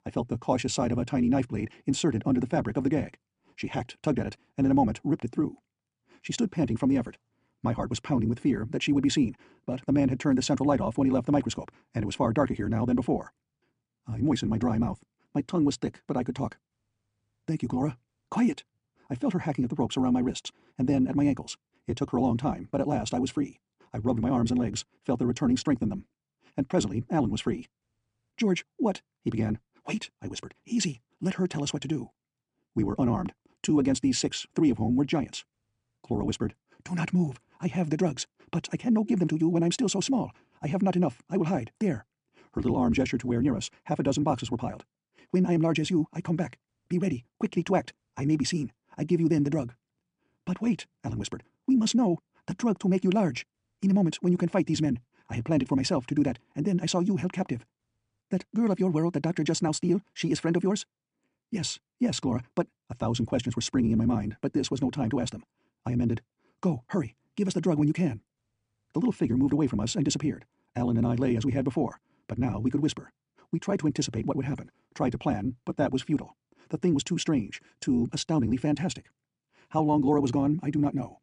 I felt the cautious side of a tiny knife blade inserted under the fabric of the gag. She hacked, tugged at it, and in a moment ripped it through. She stood panting from the effort. My heart was pounding with fear that she would be seen, but the man had turned the central light off when he left the microscope, and it was far darker here now than before. I moistened my dry mouth. My tongue was thick, but I could talk thank you glora quiet i felt her hacking at the ropes around my wrists and then at my ankles it took her a long time but at last i was free i rubbed my arms and legs felt the returning strength in them and presently allen was free george what he began wait i whispered easy let her tell us what to do we were unarmed Two against these six, three of whom were giants. Clora whispered, Do not move. I have the drugs. But I can no give them to you when I am still so small. I have not enough. I will hide. There. Her little arm gestured to where near us half a dozen boxes were piled. When I am large as you, I come back. Be ready, quickly, to act. I may be seen. I give you then the drug. But wait, Alan whispered we must know the drug to make you large in a moment when you can fight these men i had planned it for myself to do that and then i saw you held captive that girl of your world that doctor just now steal she is friend of yours yes yes glora but-a thousand questions were springing in my mind but this was no time to ask them i amended go hurry give us the drug when you can the little figure moved away from us and disappeared. Alan and I lay as we had before, but now we could whisper. We tried to anticipate what would happen, tried to plan, but that was futile. The thing was too strange, too astoundingly fantastic. How long Laura was gone, I do not know.